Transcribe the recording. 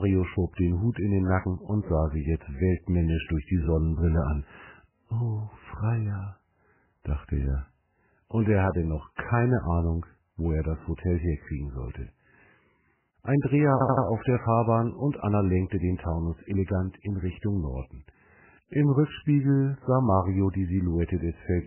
schob den Hut in den Nacken und sah sie jetzt weltmännisch durch die Sonnenbrille an. Oh, freier, dachte er. Und er hatte noch keine Ahnung, wo er das Hotel herkriegen sollte. Ein Dreher auf der Fahrbahn und Anna lenkte den Taunus elegant in Richtung Norden. Im Rückspiegel sah Mario die Silhouette des